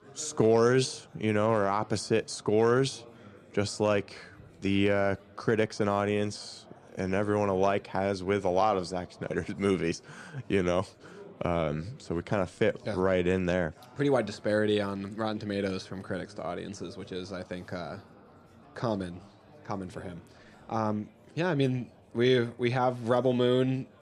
scores, you know, or opposite scores, just like the uh, critics and audience and everyone alike has with a lot of Zack Snyder's movies, you know. Um, so we kind of fit yeah. right in there. Pretty wide disparity on Rotten Tomatoes from critics to audiences, which is I think uh, common common for him. Um, yeah, I mean. We we have Rebel Moon